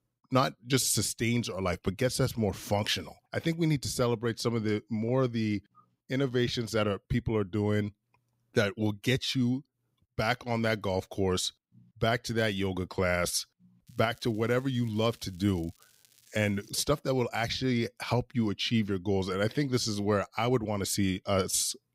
not just sustains our life but gets us more functional i think we need to celebrate some of the more of the innovations that our people are doing that will get you back on that golf course back to that yoga class back to whatever you love to do and stuff that will actually help you achieve your goals and i think this is where i would want to see us